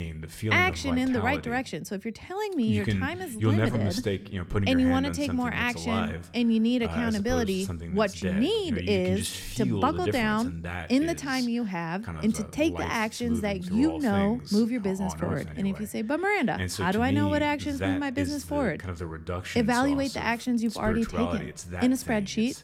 action in the right direction. So, if you're telling me your time is limited and you want to take more action and you need accountability, what you need is to buckle down in the time you have and to take the actions that you know move your business forward. And if you say, but Miranda, how do I know what actions move my business forward? evaluate the actions you've already taken in a spreadsheet